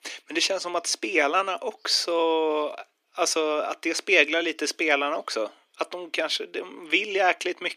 Men det känns som att spelarna också... Alltså att det speglar lite spelarna också. Att de kanske de vill jäkligt